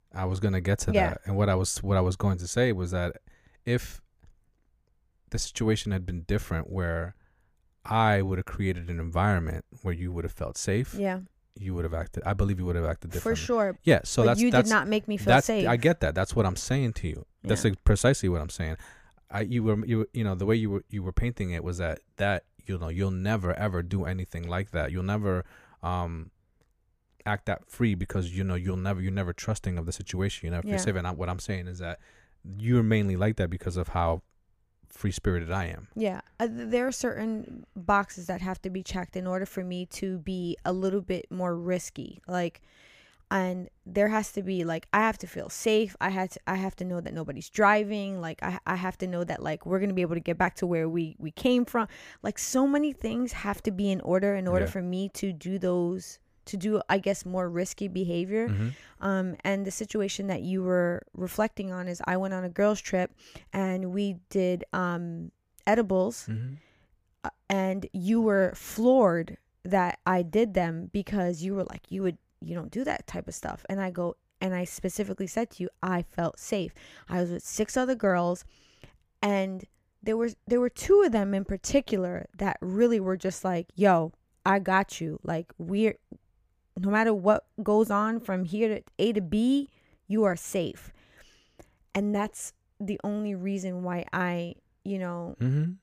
I was gonna get to yeah. that, and what I was what I was going to say was that if the situation had been different, where I would have created an environment where you would have felt safe, yeah, you would have acted. I believe you would have acted differently. for sure. Yeah, so that you that's, did not make me feel safe. I get that. That's what I'm saying to you. Yeah. That's like precisely what I'm saying. I you were, you were you know the way you were you were painting it was that that you know you'll never ever do anything like that. You'll never. Um, act that free because you know you'll never you're never trusting of the situation you know if yeah. you're saving up what I'm saying is that you're mainly like that because of how free-spirited I am yeah uh, there are certain boxes that have to be checked in order for me to be a little bit more risky like and there has to be like I have to feel safe I had I have to know that nobody's driving like I, I have to know that like we're gonna be able to get back to where we we came from like so many things have to be in order in order yeah. for me to do those to do, I guess, more risky behavior. Mm-hmm. Um, and the situation that you were reflecting on is I went on a girls' trip and we did um, edibles, mm-hmm. uh, and you were floored that I did them because you were like, you would, you don't do that type of stuff. And I go, and I specifically said to you, I felt safe. I was with six other girls, and there, was, there were two of them in particular that really were just like, yo, I got you. Like, we're. No matter what goes on from here to A to B, you are safe. And that's the only reason why I, you know,